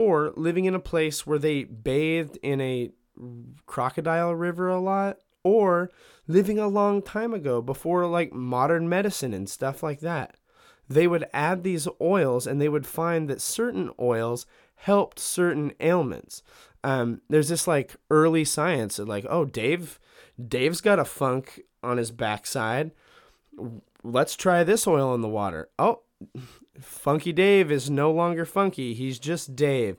living in a place where they bathed in a crocodile river a lot or living a long time ago before like modern medicine and stuff like that they would add these oils, and they would find that certain oils helped certain ailments. Um, there's this like early science of like, oh, Dave, Dave's got a funk on his backside. Let's try this oil in the water. Oh, funky Dave is no longer funky. He's just Dave,